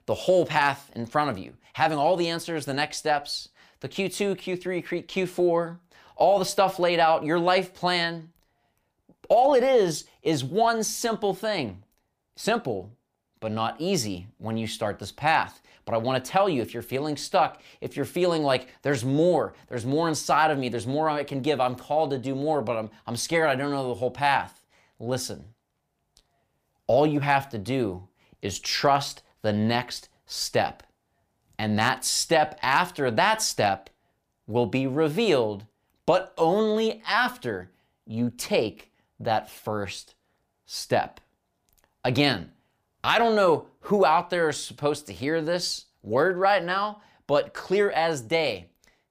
the whole path in front of you having all the answers the next steps the Q2 Q3 Q4 all the stuff laid out your life plan all it is, is one simple thing. Simple, but not easy when you start this path. But I want to tell you if you're feeling stuck, if you're feeling like there's more, there's more inside of me, there's more I can give, I'm called to do more, but I'm, I'm scared, I don't know the whole path. Listen, all you have to do is trust the next step. And that step after that step will be revealed, but only after you take. That first step. Again, I don't know who out there is supposed to hear this word right now, but clear as day,